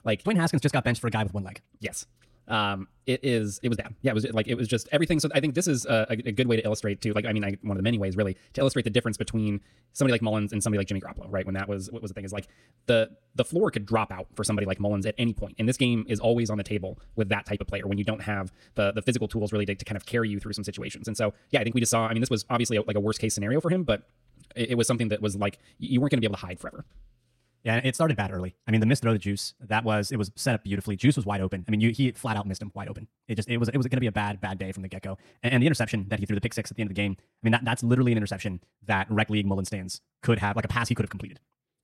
like, Dwayne Haskins just got benched for a guy with one leg. Yes. Um, it is, it was bad. Yeah. It was like, it was just everything. So, I think this is a, a, a good way to illustrate to like, I mean, I, one of the many ways really to illustrate the difference between somebody like Mullins and somebody like Jimmy Garoppolo, right? When that was what was the thing is like the, the floor could drop out for somebody like Mullins at any point, and this game is always on the table with that type of player when you don't have the the physical tools really to, to kind of carry you through some situations. And so yeah, I think we just saw I mean this was obviously a, like a worst case scenario for him, but it, it was something that was like you weren't going to be able to hide forever. yeah it started bad early i mean the missed throw to juice that was it was set up beautifully juice was wide open i mean you, he flat out missed him wide open it just it was it was gonna be a bad bad day from the get-go and, and the interception that he threw the pick six at the end of the game i mean that that's literally an interception that rec league Mullen stands could have like a pass he could have completed